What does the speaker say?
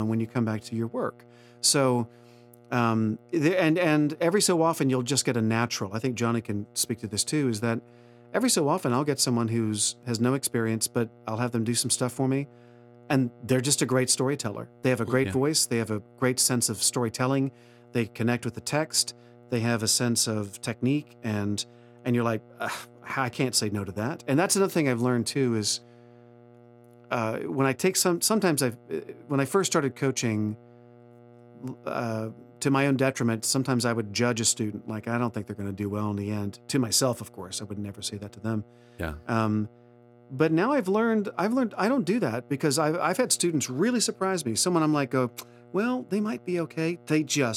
when you come back to your work. so, um, and, and every so often you'll just get a natural. i think johnny can speak to this too, is that every so often i'll get someone who's has no experience, but i'll have them do some stuff for me. And they're just a great storyteller. They have a great yeah. voice. They have a great sense of storytelling. They connect with the text. They have a sense of technique, and and you're like, I can't say no to that. And that's another thing I've learned too is, uh, when I take some, sometimes I've, when I first started coaching, uh, to my own detriment, sometimes I would judge a student like I don't think they're going to do well in the end. To myself, of course, I would never say that to them. Yeah. Um, but now I've learned. I've learned I don't do that because I've, I've had students really surprise me. Someone I'm like, oh, well, they might be okay. They